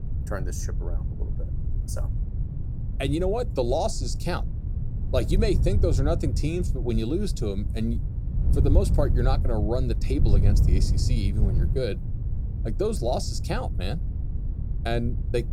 turn this ship around a little bit. So and you know what the losses count like you may think those are nothing teams but when you lose to them and for the most part you're not going to run the table against the acc even when you're good like those losses count man and they,